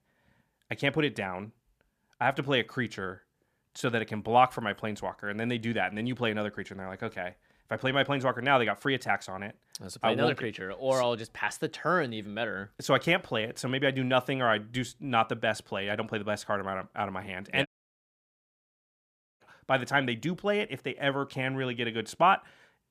I can't put it down. I have to play a creature so that it can block for my planeswalker, and then they do that, and then you play another creature, and they're like, "Okay, if I play my planeswalker now, they got free attacks on it." So play another won't... creature, or I'll just pass the turn, even better. So I can't play it. So maybe I do nothing, or I do not the best play. I don't play the best card out of, out of my hand, and like, by the time they do play it, if they ever can really get a good spot,